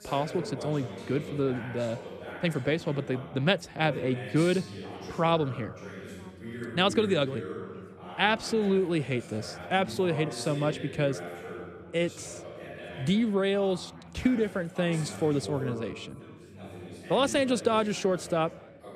possible. Cause it's only good for the the thing for baseball. But the, the Mets have a good problem here. Now let's go to the ugly. Absolutely hate this. Absolutely hate it so much because it derails two different things for this organization. The Los Angeles Dodgers shortstop,